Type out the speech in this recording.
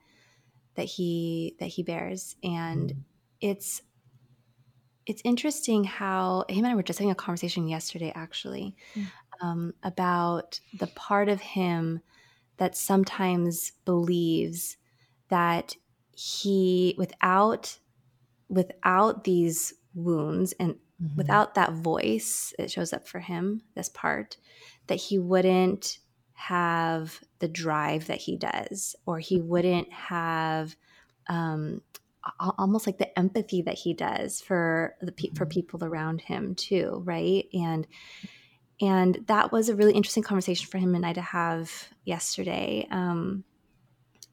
that he that he bears, and mm. it's it's interesting how him and I were just having a conversation yesterday, actually. Mm. Um, about the part of him that sometimes believes that he, without without these wounds and mm-hmm. without that voice, it shows up for him this part that he wouldn't have the drive that he does, or he wouldn't have um, a- almost like the empathy that he does for the pe- mm-hmm. for people around him too, right and and that was a really interesting conversation for him and i to have yesterday um,